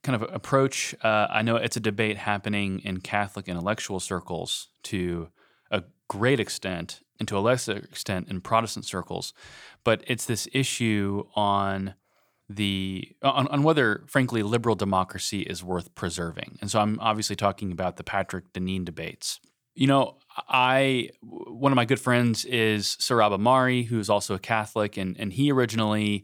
kind of approach uh, I know it's a debate happening in Catholic intellectual circles to a great extent and to a lesser extent in Protestant circles, but it's this issue on the on, on whether, frankly, liberal democracy is worth preserving. And so I'm obviously talking about the Patrick Deneen debates. You know, I one of my good friends is Sarabamari, who's also a Catholic and, and he originally,